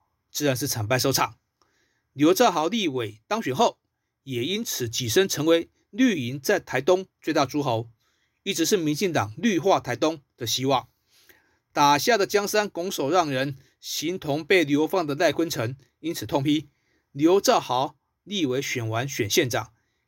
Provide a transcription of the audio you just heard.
自然是惨败收场。刘兆豪立委当选后，也因此跻身成为绿营在台东最大诸侯，一直是民进党绿化台东的希望。打下的江山拱手让人，形同被流放的赖坤成，因此痛批刘兆豪。立委选完选县长